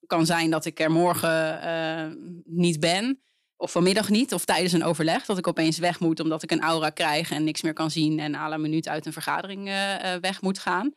kan zijn dat ik er morgen uh, niet ben. Of vanmiddag niet, of tijdens een overleg dat ik opeens weg moet, omdat ik een aura krijg en niks meer kan zien. En à minuut uit een vergadering weg moet gaan.